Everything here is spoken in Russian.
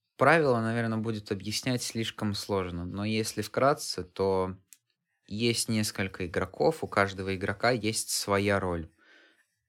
Правило, наверное, будет объяснять слишком сложно. Но если вкратце, то есть несколько игроков. У каждого игрока есть своя роль.